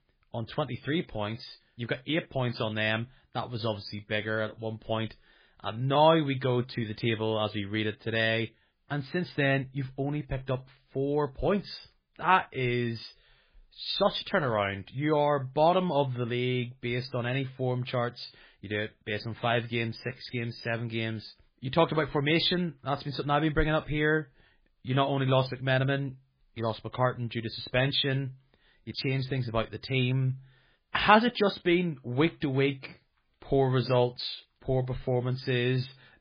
on 23 points. You've got eight points on them. That was obviously bigger at one point. And now we go to the table as we read it today. And since then, you've only picked up four points. That is. Such a turnaround. You are bottom of the league based on any form charts. You do it based on 5 games, 6 games, 7 games. You talked about formation. That's been something I've been bringing up here. You not only lost McManaman, you lost McCartan due to suspension. You changed things about the team. Has it just been week to week, poor results, poor performances,